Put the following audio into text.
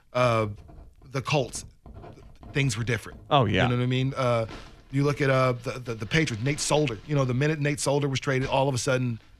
uh the Colts, things were different. Oh yeah. You know what I mean? Uh you look at uh, the, the the Patriots, Nate Solder. You know, the minute Nate Solder was traded, all of a sudden,